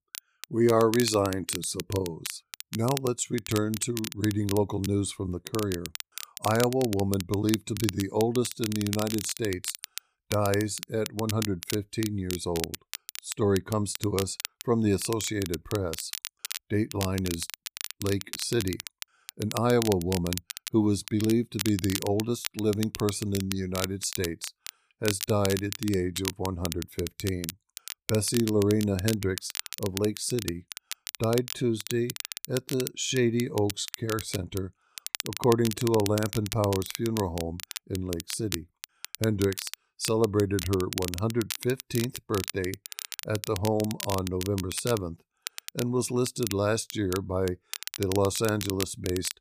we are resigned to suppose. Now let's return to reading local news from the courier. Iowa woman believed to be the oldest in the United States dies at 115 years old. Story comes to us from the Associated Press. Dateline is Lake City. An Iowa woman who was believed to be the oldest living person in the United States has died at the age of 115. Bessie Lorena Hendricks of Lake City died Tuesday. At the Shady Oaks Care Center, according to a lamp and Powers funeral home in Lake City, Hendricks celebrated her one hundred fifteenth birthday at the home on November seventh and was listed last year by the los angeles based